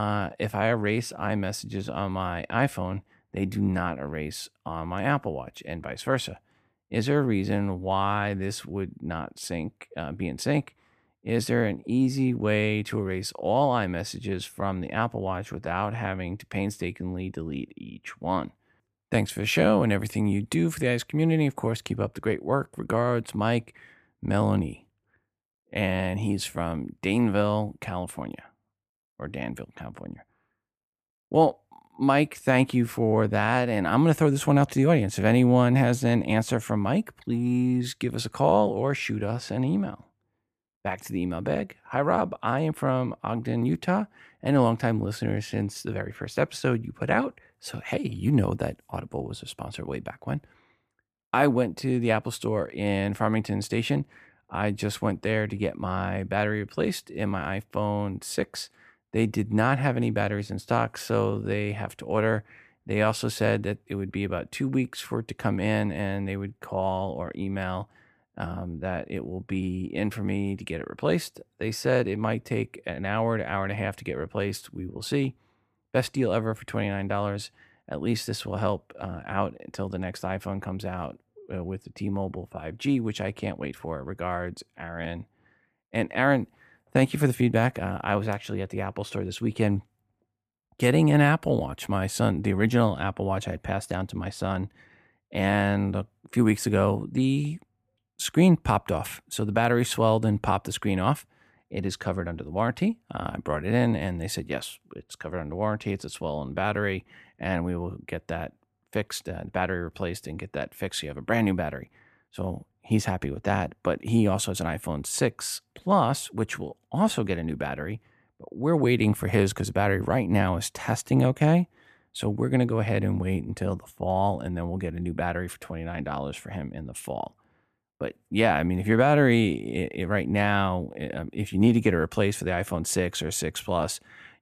if I erase iMessages on my iPhone, they do not erase on my Apple Watch and vice versa. Is there a reason why this would not sync, uh, be in sync? Is there an easy way to erase all iMessages from the Apple Watch without having to painstakingly delete each one? Thanks for the show and everything you do for the iOS community. Of course, keep up the great work. Regards, Mike, Melanie, and he's from Danville, California, or Danville, California. Well mike thank you for that and i'm going to throw this one out to the audience if anyone has an answer from mike please give us a call or shoot us an email back to the email bag hi rob i am from ogden utah and a long time listener since the very first episode you put out so hey you know that audible was a sponsor way back when i went to the apple store in farmington station i just went there to get my battery replaced in my iphone 6 they did not have any batteries in stock, so they have to order. They also said that it would be about two weeks for it to come in, and they would call or email um, that it will be in for me to get it replaced. They said it might take an hour to hour and a half to get replaced. We will see. Best deal ever for twenty nine dollars. At least this will help uh, out until the next iPhone comes out uh, with the T Mobile five G, which I can't wait for. Regards, Aaron, and Aaron thank you for the feedback uh, i was actually at the apple store this weekend getting an apple watch my son the original apple watch i had passed down to my son and a few weeks ago the screen popped off so the battery swelled and popped the screen off it is covered under the warranty uh, i brought it in and they said yes it's covered under warranty it's a swollen battery and we will get that fixed and uh, battery replaced and get that fixed you have a brand new battery so He's happy with that. But he also has an iPhone 6 Plus, which will also get a new battery. But we're waiting for his because the battery right now is testing okay. So we're going to go ahead and wait until the fall and then we'll get a new battery for $29 for him in the fall. But yeah, I mean, if your battery it, it right now, if you need to get a replace for the iPhone 6 or 6 Plus,